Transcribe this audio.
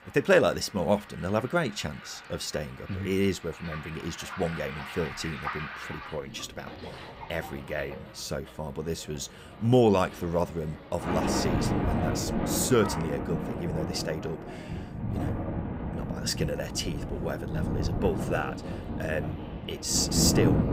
If they play like this more often, they'll have a great chance of staying up. Mm. It is worth remembering it is just one game in 13. They've been pretty poor in just about every game so far. But this was more like the Rotherham of last season. And that's certainly a good thing. Even though they stayed up, you know, not by the skin of their teeth, but whatever level is above that, um, it's still.